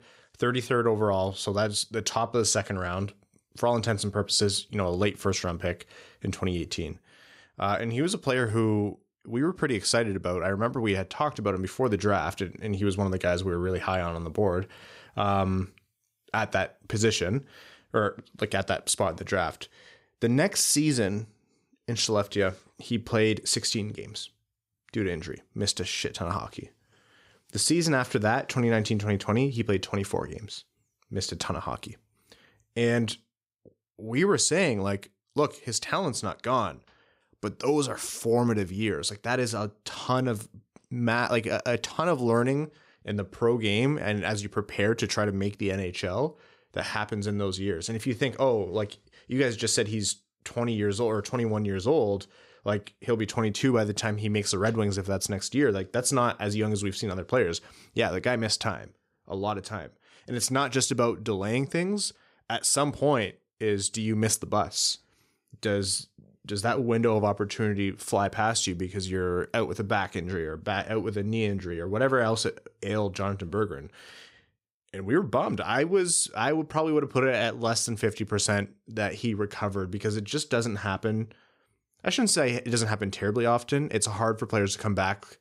33rd overall. So that's the top of the second round, for all intents and purposes, you know, a late first round pick in 2018. Uh, and he was a player who we were pretty excited about. I remember we had talked about him before the draft, and, and he was one of the guys we were really high on on the board um at that position or like at that spot in the draft. The next season in Shaleftia, he played 16 games due to injury, missed a shit ton of hockey. The season after that, 2019 2020, he played 24 games, missed a ton of hockey. And we were saying, like, look, his talent's not gone, but those are formative years. Like, that is a ton of math, like a, a ton of learning in the pro game. And as you prepare to try to make the NHL, that happens in those years. And if you think, oh, like you guys just said, he's. 20 years old or 21 years old like he'll be 22 by the time he makes the red wings if that's next year like that's not as young as we've seen other players yeah the guy missed time a lot of time and it's not just about delaying things at some point is do you miss the bus does does that window of opportunity fly past you because you're out with a back injury or back, out with a knee injury or whatever else ailed jonathan berggren and we were bummed. I was I would probably would have put it at less than fifty percent that he recovered because it just doesn't happen. I shouldn't say it doesn't happen terribly often. It's hard for players to come back